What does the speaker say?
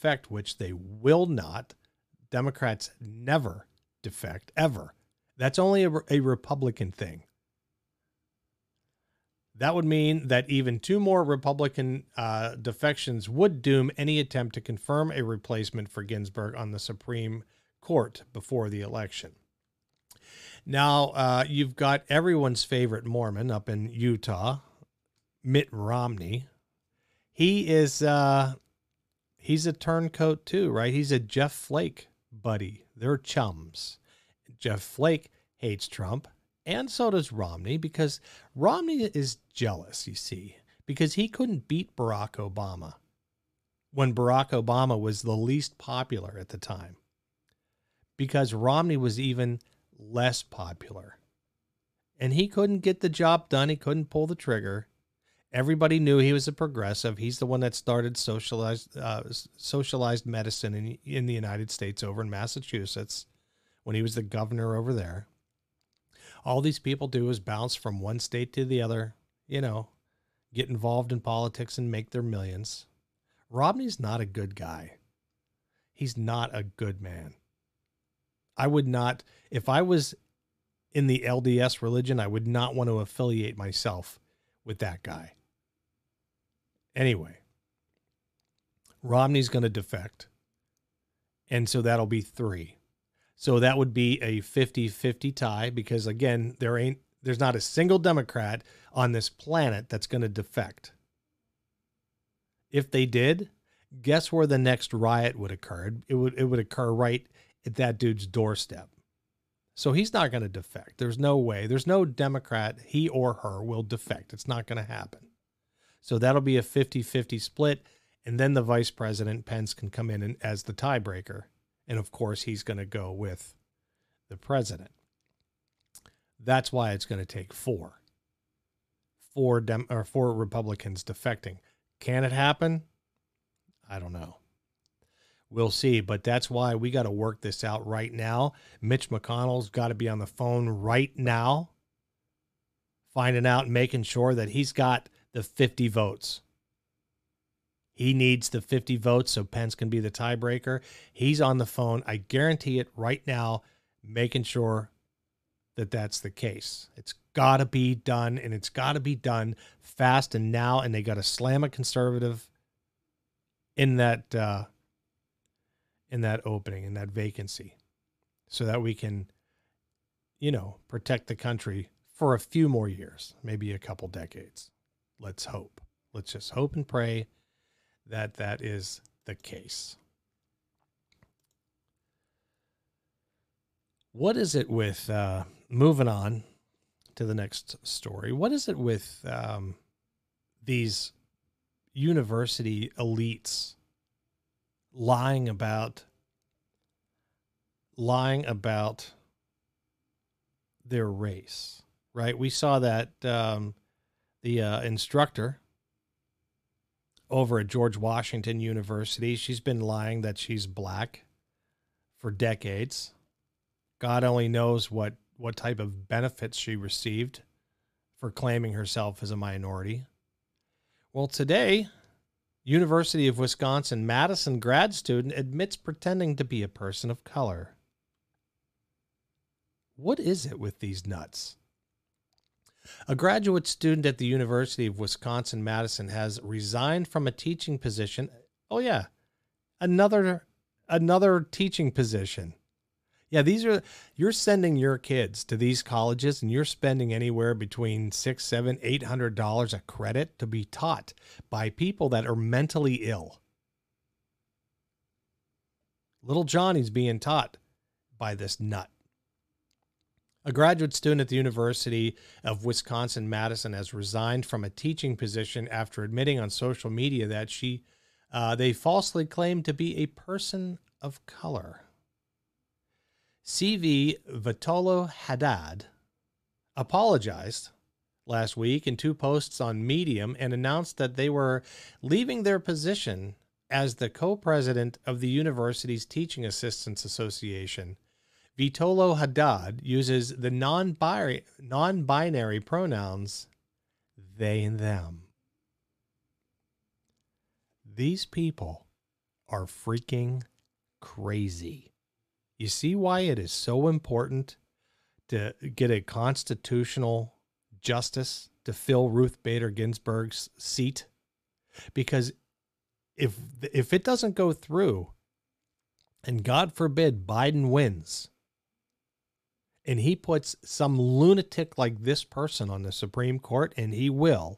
which they will not democrats never defect ever that's only a, a republican thing. That would mean that even two more Republican uh, defections would doom any attempt to confirm a replacement for Ginsburg on the Supreme Court before the election. Now uh, you've got everyone's favorite Mormon up in Utah, Mitt Romney. He is—he's uh, a turncoat too, right? He's a Jeff Flake buddy. They're chums. Jeff Flake hates Trump. And so does Romney because Romney is jealous, you see, because he couldn't beat Barack Obama when Barack Obama was the least popular at the time, because Romney was even less popular. And he couldn't get the job done, he couldn't pull the trigger. Everybody knew he was a progressive. He's the one that started socialized, uh, socialized medicine in, in the United States over in Massachusetts when he was the governor over there. All these people do is bounce from one state to the other, you know, get involved in politics and make their millions. Romney's not a good guy. He's not a good man. I would not if I was in the LDS religion, I would not want to affiliate myself with that guy. Anyway, Romney's going to defect. And so that'll be 3. So that would be a 50 50 tie because again there ain't there's not a single Democrat on this planet that's going to defect if they did guess where the next riot would occur it would it would occur right at that dude's doorstep so he's not going to defect there's no way there's no Democrat he or her will defect it's not going to happen so that'll be a 50 50 split and then the vice president Pence can come in and, as the tiebreaker and of course, he's gonna go with the president. That's why it's gonna take four. Four Dem- or four Republicans defecting. Can it happen? I don't know. We'll see, but that's why we gotta work this out right now. Mitch McConnell's gotta be on the phone right now, finding out and making sure that he's got the fifty votes. He needs the 50 votes so Pence can be the tiebreaker. He's on the phone. I guarantee it right now, making sure that that's the case. It's got to be done, and it's got to be done fast and now. And they got to slam a conservative in that uh, in that opening in that vacancy, so that we can, you know, protect the country for a few more years, maybe a couple decades. Let's hope. Let's just hope and pray that that is the case what is it with uh, moving on to the next story what is it with um, these university elites lying about lying about their race right we saw that um, the uh, instructor over at George Washington University, she's been lying that she's black for decades. God only knows what what type of benefits she received for claiming herself as a minority. Well, today, University of Wisconsin-Madison grad student admits pretending to be a person of color. What is it with these nuts? a graduate student at the university of wisconsin-madison has resigned from a teaching position. oh yeah another another teaching position yeah these are you're sending your kids to these colleges and you're spending anywhere between six seven eight hundred dollars a credit to be taught by people that are mentally ill little johnny's being taught by this nut. A graduate student at the University of Wisconsin Madison has resigned from a teaching position after admitting on social media that she, uh, they falsely claimed to be a person of color. CV Vitolo Haddad apologized last week in two posts on Medium and announced that they were leaving their position as the co president of the university's Teaching Assistance Association. Vitolo Haddad uses the non-binary, non-binary pronouns they and them. These people are freaking crazy. You see why it is so important to get a constitutional justice to fill Ruth Bader Ginsburg's seat, because if if it doesn't go through, and God forbid Biden wins. And he puts some lunatic like this person on the Supreme Court, and he will.